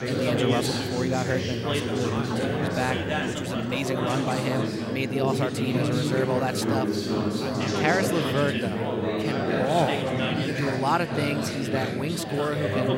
than D'Angelo Russell before he got hurt. Then Russell really put the team on his back, which was an amazing run by him. Made the All Star team as a reserve, all that stuff. Karis LeVert though can ball. He can do a lot of things. He's that wing scorer who can